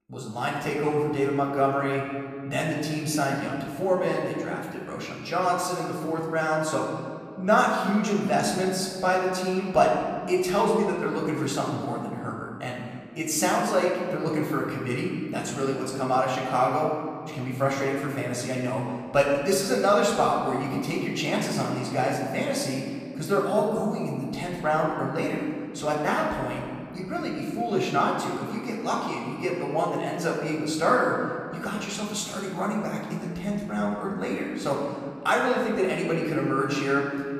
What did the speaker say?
was in line to take over for David Montgomery. Then the team signed Deonta Foreman. They drafted Roshan Johnson in the fourth round. So not huge investments by the team but it tells me that they're looking for something more than Herbert and it sounds like they're looking for a committee that's really what's come out of Chicago which can be frustrating for fantasy i know but this is another spot where you could take your chances on these guys in fantasy cuz they're all going in the 10th round or later so at that point you'd really be foolish not to if you get lucky and you get the one that ends up being the starter you got yourself a starting running back in the 10th round or later so I really think that anybody could emerge here.